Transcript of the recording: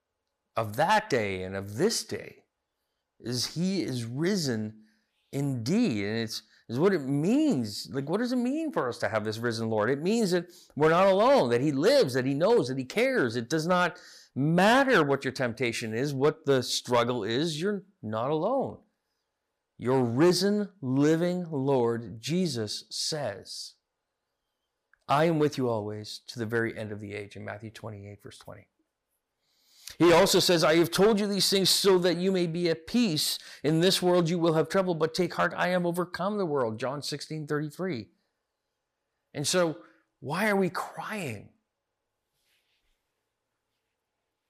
of that day, and of this day is He is risen indeed. And it's, it's what it means. Like, what does it mean for us to have this risen Lord? It means that we're not alone, that He lives, that He knows, that He cares. It does not matter what your temptation is, what the struggle is, you're not alone. Your risen, living Lord, Jesus says. I am with you always to the very end of the age, in Matthew 28, verse 20. He also says, I have told you these things so that you may be at peace. In this world you will have trouble, but take heart, I have overcome the world, John 16, 33. And so, why are we crying?